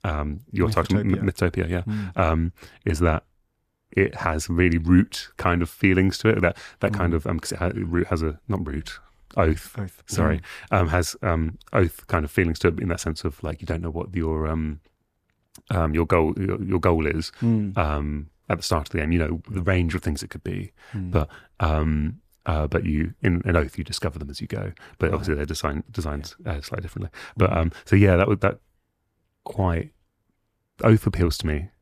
um your title mythopia yeah. Mm. Um, is that it has really root kind of feelings to it. That that mm. kind of because um, it root has, has a not root Oath, oath, sorry, mm. um, has um, oath kind of feelings to it in that sense of like you don't know what your um, um, your goal your, your goal is mm. um, at the start of the game, You know the range of things it could be, mm. but um, uh, but you in an oath you discover them as you go. But right. obviously they're design, designed yeah. uh, slightly differently. But um, so yeah, that would that quite oath appeals to me